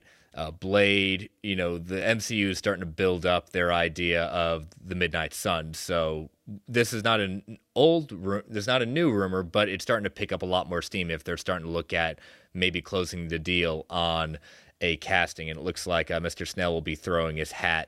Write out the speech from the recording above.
uh, Blade, you know, the MCU is starting to build up their idea of the Midnight Sun. So this is not an old, ru- there's not a new rumor, but it's starting to pick up a lot more steam if they're starting to look at. Maybe closing the deal on a casting and it looks like uh, Mr. Snell will be throwing his hat